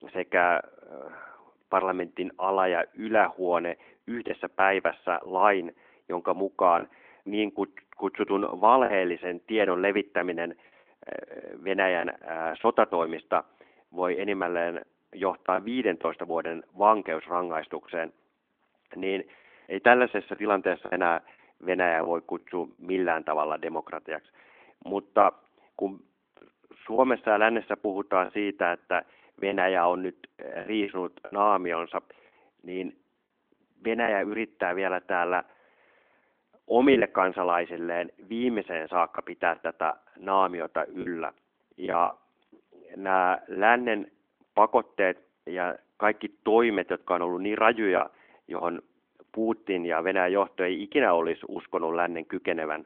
sekä parlamentin ala- ja ylähuone yhdessä päivässä lain, jonka mukaan niin kutsutun valheellisen tiedon levittäminen Venäjän sotatoimista voi enimmälleen johtaa 15 vuoden vankeusrangaistukseen, niin ei tällaisessa tilanteessa enää Venäjä voi kutsua millään tavalla demokratiaksi. Mutta kun Suomessa ja Lännessä puhutaan siitä, että Venäjä on nyt riisunut naamionsa, niin Venäjä yrittää vielä täällä omille kansalaisilleen viimeiseen saakka pitää tätä naamiota yllä. Ja nämä lännen Pakotteet ja kaikki toimet, jotka on ollut niin rajuja, johon Putin ja Venäjän johto ei ikinä olisi uskonut lännen kykenevän,